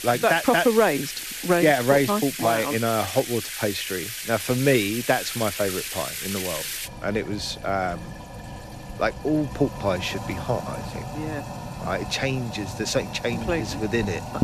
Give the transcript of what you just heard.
Like Is that, that proper that's, raised, raised? Yeah, pork raised pie. pork pie right in a hot water pastry. Now, for me, that's my favourite pie in the world. And it was um, like all pork pies should be hot, I think. Yeah. Right? It changes. the same changes Completely. within that's,